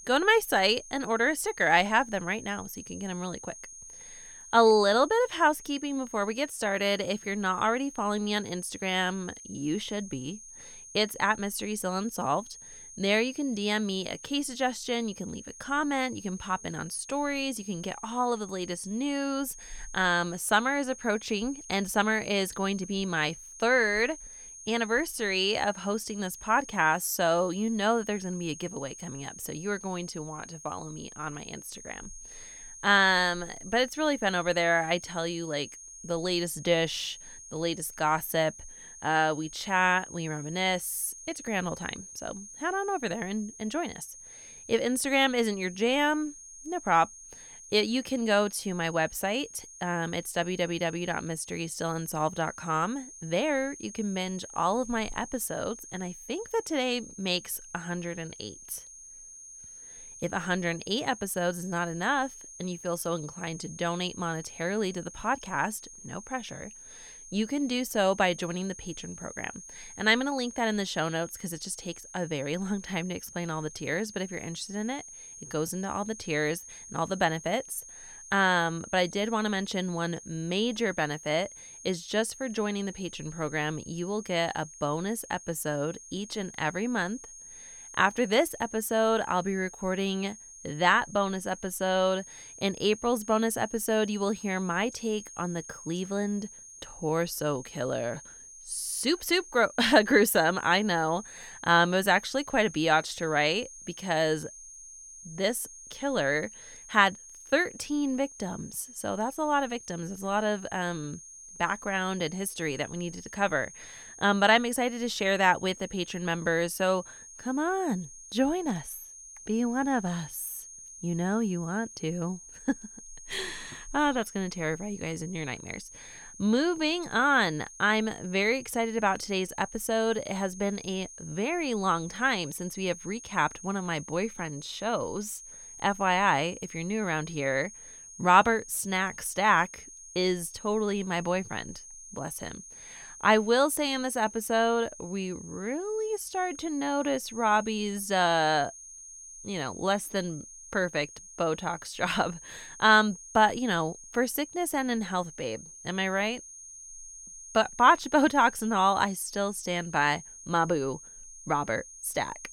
go to my site and order a sticker i have them right now so you can get them really quick a little bit of housekeeping before we get started if you're not already following me on instagram you should be it's at mystery still unsolved there you can dm me a case suggestion you can leave a comment you can pop in on stories you can get all of the latest news um, summer is approaching and summer is going to be my third anniversary of hosting this podcast so you know that there's going to be a giveaway coming up so you are going to want to follow me on my instagram um, But it's really fun over there. I tell you, like, the latest dish, the latest gossip. Uh, we chat, we reminisce. It's a grand old time. So, head on over there and, and join us. If Instagram isn't your jam, no prop. You can go to my website. Um, it's www.mysterystillunsolved.com. There, you can binge all of my episodes. And I think that today makes 108 if 108 episodes is not enough and you feel so inclined to donate monetarily to the podcast no pressure you can do so by joining the patron program and i'm going to link that in the show notes because it just takes a very long time to explain all the tiers but if you're interested in it it goes into all the tiers and all the benefits um, but i did want to mention one major benefit is just for joining the patron program you will get a bonus episode each and every month after this episode, I'll be recording that bonus episode. In April's bonus episode, you will hear my take on the Cleveland torso killer. Soup, soup gro- gruesome, I know. Um, it was actually quite a biatch to write because this killer had 13 victims. So that's a lot of victims. It's a lot of. Um, background and history that we needed to cover um, but i'm excited to share that with the patron members so come on join us be one of us you know you want to oh that's gonna terrify you guys in your nightmares moving on i'm very excited about today's episode it has been a very long time since we have recapped one of my boyfriend's shows fyi if you're new around here robert snack stack is totally my boyfriend. Bless him. I will say in this episode, we really start to notice Robbie's uh, you know, less than perfect Botox job. Um, but you know, for sickness and in health, babe, am I right? But botch Botox and all, I still stand by Mabu Robert Stack.